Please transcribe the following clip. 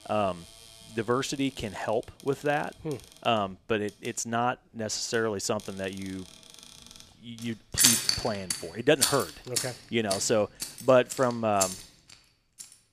um diversity can help with that hmm. Um, but it, it's not necessarily something that you you you plan for. It doesn't hurt, okay. You know, so but from um,